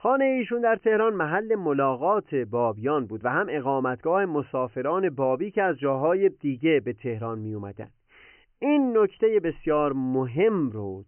خانه ایشون در تهران محل ملاقات بابیان بود و هم اقامتگاه مسافران بابی که از جاهای دیگه به تهران می اومدن. این نکته بسیار مهم رو